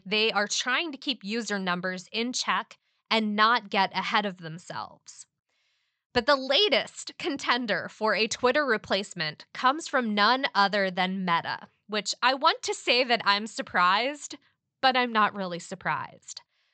they are trying to keep user numbers in check and not get ahead of themselves. But the latest contender for a Twitter replacement comes from none other than Meta, which I want to say that I'm surprised, but I'm not really surprised.